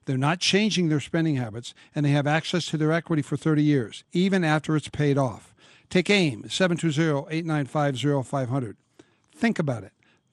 they're not changing their spending habits and they have access to their equity for 30 years even after it's paid off take aim 720-895-0500 think about it